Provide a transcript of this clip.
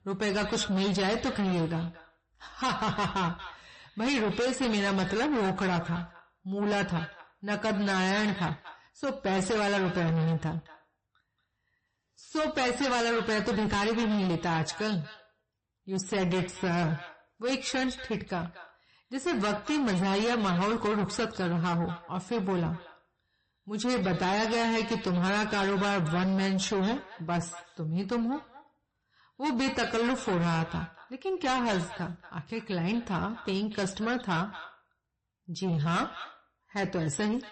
रुपए का कुछ मिल जाए तो हा, हा, हा, हा, भाई रुपए से मेरा मतलब रोकड़ा था मूला था नकद नारायण था सो पैसे वाला रुपया नहीं था सो पैसे वाला रुपया तो भिखारी भी नहीं लेता आजकल यू सेड इट्स वो एक क्षण ठिटका जिसे वक्ती मजाही माहौल को रुखसत कर रहा हो और फिर बोला मुझे बताया गया है कि तुम्हारा कारोबार वन मैन शो है बस तुम ही तुम हो वो बेतकल्लुफ़ हो रहा था लेकिन क्या हर्ज था आखिर क्लाइंट था पेइंग कस्टमर था जी हाँ है तो ऐसा ही